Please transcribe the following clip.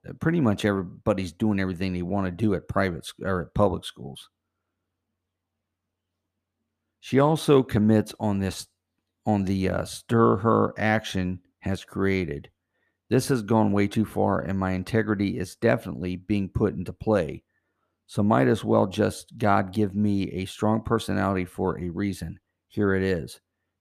pretty much everybody's doing everything they want to do at private sc- or at public schools. She also commits on this, on the uh, stir her action has created. This has gone way too far, and my integrity is definitely being put into play. So, might as well just God give me a strong personality for a reason. Here it is.